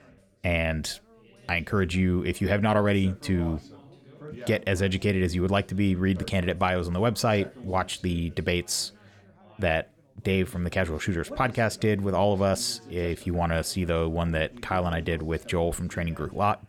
and I encourage you, if you have not already, to get as educated as you would like to be. Read the candidate bios on the website. Watch the debates that Dave from the Casual Shooters podcast did with all of us. If you want to see the one that Kyle and I did with Joel from